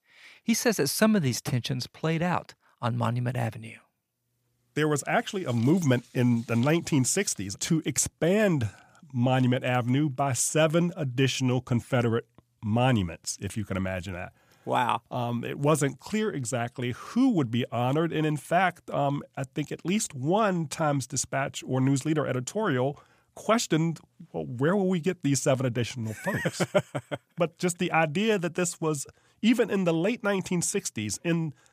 he says that some of these tensions played out on monument avenue there was actually a movement in the 1960s to expand monument avenue by seven additional confederate monuments if you can imagine that wow um, it wasn't clear exactly who would be honored and in fact um, i think at least one times dispatch or news editorial questioned well where will we get these seven additional folks? but just the idea that this was even in the late nineteen sixties, in